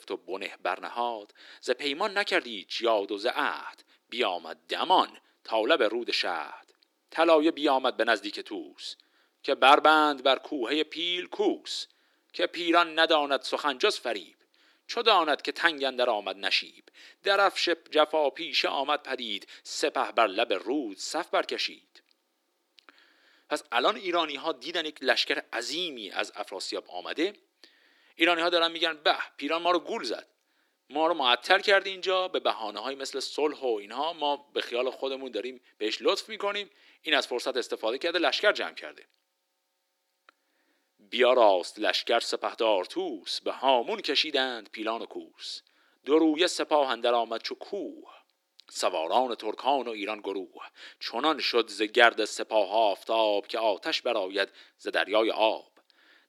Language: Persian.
و بنه برنهاد ز پیمان نکردی یاد و ز عهد بیامد دمان طالب رود شهر. طلایه آمد به نزدیک توس که بربند بر کوه پیل کوس که پیران نداند سخن جز فریب چو داند که تنگ در آمد نشیب در جفا پیشه آمد پدید سپه بر لب رود صف برکشید پس الان ایرانی ها دیدن یک لشکر عظیمی از افراسیاب آمده ایرانی ها دارن میگن به پیران ما رو گول زد ما رو معطر کرد اینجا به بهانه های مثل صلح و اینها ما به خیال خودمون داریم بهش لطف میکنیم این از فرصت استفاده کرده لشکر جمع کرده بیا راست لشکر سپهدار توس به هامون کشیدند پیلان و کوس دو روی سپاه اندر آمد چو کوه سواران ترکان و ایران گروه چنان شد ز گرد سپاه ها آفتاب که آتش برآید ز دریای آب